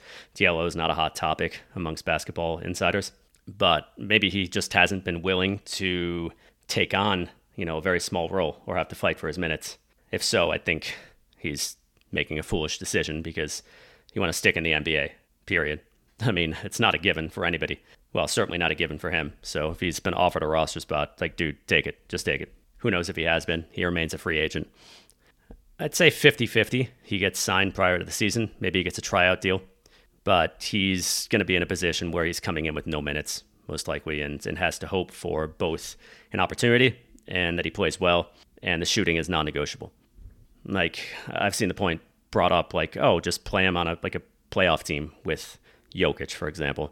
Diallo is not a hot topic amongst basketball insiders. But maybe he just hasn't been willing to take on, you know, a very small role or have to fight for his minutes. If so, I think he's making a foolish decision because he wants to stick in the NBA. Period. I mean, it's not a given for anybody well certainly not a given for him so if he's been offered a roster spot like dude take it just take it who knows if he has been he remains a free agent i'd say 50-50 he gets signed prior to the season maybe he gets a tryout deal but he's going to be in a position where he's coming in with no minutes most likely and, and has to hope for both an opportunity and that he plays well and the shooting is non-negotiable like i've seen the point brought up like oh just play him on a like a playoff team with jokic for example